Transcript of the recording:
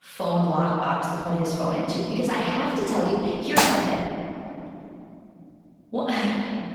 phone lockbox to put his phone into. Because I have to tell you, here's my thing. What?